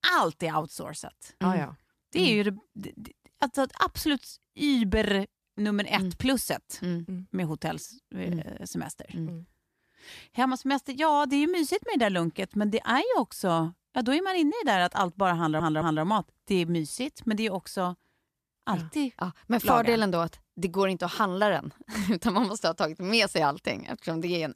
allt är outsourcat. Ja, ja. Det är mm. ju det, det, det, absolut yber nummer ett-plusset mm. med hotellsemester. Mm. Mm. Hemmasemester, ja det är mysigt med det där lunket men det är ju också... Ja, då är man inne i där att allt bara handlar om mat. Det är mysigt men det är också... Alltid. Ja. Men Plaga. fördelen då är att det går inte att handla den utan man måste ha tagit med sig allting eftersom det är en